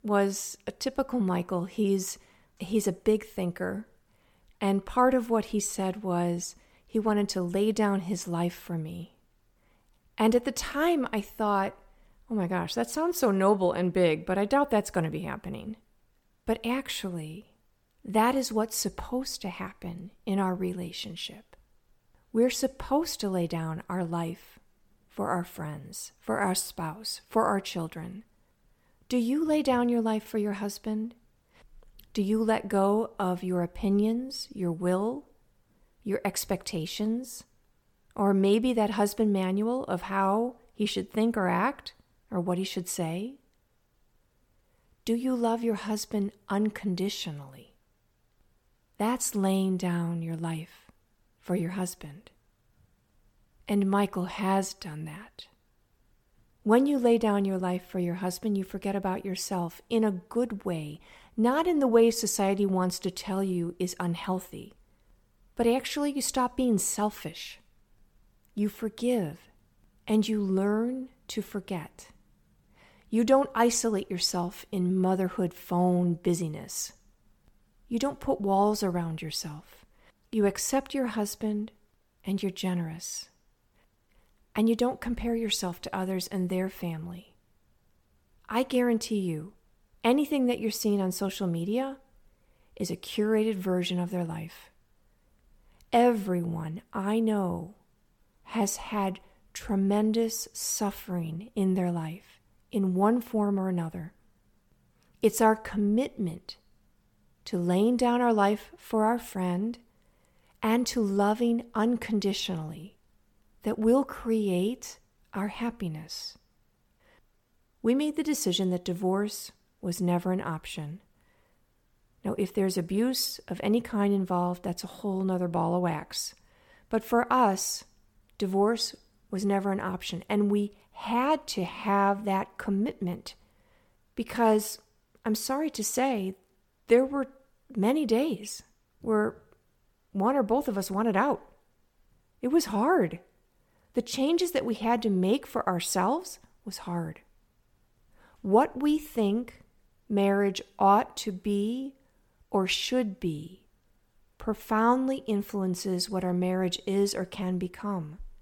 was a typical michael he's he's a big thinker and part of what he said was he wanted to lay down his life for me. And at the time, I thought, oh my gosh, that sounds so noble and big, but I doubt that's going to be happening. But actually, that is what's supposed to happen in our relationship. We're supposed to lay down our life for our friends, for our spouse, for our children. Do you lay down your life for your husband? Do you let go of your opinions, your will? Your expectations, or maybe that husband manual of how he should think or act or what he should say? Do you love your husband unconditionally? That's laying down your life for your husband. And Michael has done that. When you lay down your life for your husband, you forget about yourself in a good way, not in the way society wants to tell you is unhealthy. But actually, you stop being selfish. You forgive and you learn to forget. You don't isolate yourself in motherhood phone busyness. You don't put walls around yourself. You accept your husband and you're generous. And you don't compare yourself to others and their family. I guarantee you, anything that you're seeing on social media is a curated version of their life. Everyone I know has had tremendous suffering in their life in one form or another. It's our commitment to laying down our life for our friend and to loving unconditionally that will create our happiness. We made the decision that divorce was never an option. Now, if there's abuse of any kind involved, that's a whole nother ball of wax. But for us, divorce was never an option. And we had to have that commitment. Because I'm sorry to say, there were many days where one or both of us wanted out. It was hard. The changes that we had to make for ourselves was hard. What we think marriage ought to be or should be profoundly influences what our marriage is or can become